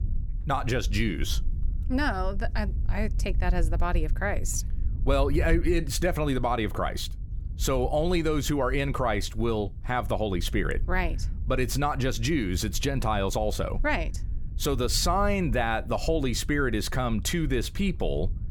Not just Jews. No, th- I, I take that as the body of Christ. Well, yeah, it's definitely the body of Christ. So only those who are in Christ will have the Holy Spirit. Right. But it's not just Jews; it's Gentiles also. Right. So the sign that the Holy Spirit has come to this people,